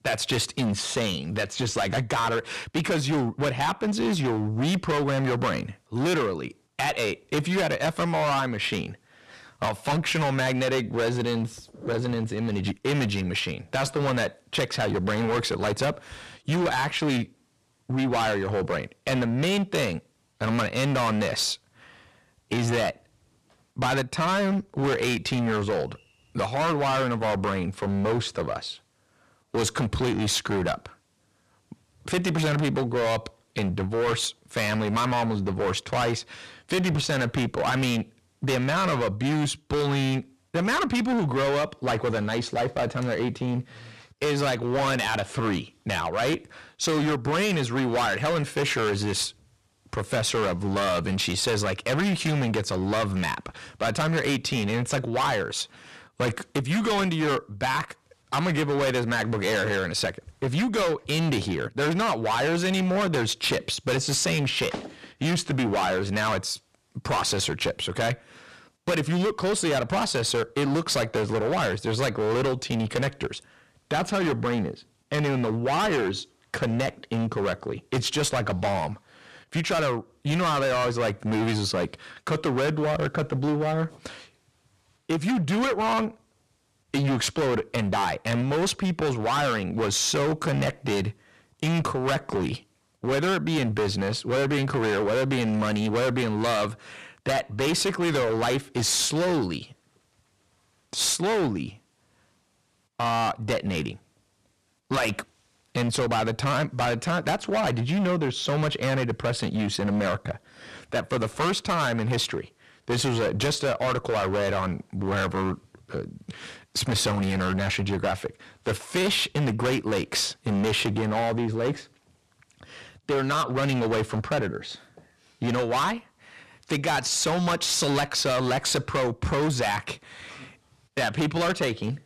That's just insane. That's just like, I got her. Because you'll. what happens is you'll reprogram your brain literally at a, if you had an fMRI machine, a functional magnetic resonance, resonance imaging, imaging machine, that's the one that checks how your brain works, it lights up. You will actually rewire your whole brain. And the main thing, and I'm going to end on this, is that by the time we're 18 years old, the hardwiring of our brain for most of us was completely screwed up 50% of people grow up in divorce family my mom was divorced twice 50% of people i mean the amount of abuse bullying the amount of people who grow up like with a nice life by the time they're 18 is like one out of 3 now right so your brain is rewired helen fisher is this professor of love and she says like every human gets a love map by the time you're 18 and it's like wires like if you go into your back, I'm gonna give away this MacBook air here in a second. If you go into here, there's not wires anymore, there's chips, but it's the same shit. used to be wires now it's processor chips, okay. But if you look closely at a processor, it looks like there's little wires. There's like little teeny connectors. That's how your brain is, and then the wires connect incorrectly, it's just like a bomb. If you try to you know how they are always like movies is like cut the red wire, cut the blue wire if you do it wrong you explode and die and most people's wiring was so connected incorrectly whether it be in business whether it be in career whether it be in money whether it be in love that basically their life is slowly slowly uh, detonating like and so by the time by the time that's why did you know there's so much antidepressant use in america that for the first time in history this was a, just an article I read on wherever, uh, Smithsonian or National Geographic. The fish in the Great Lakes, in Michigan, all these lakes, they're not running away from predators. You know why? They got so much Celexa, Lexapro, Prozac that people are taking.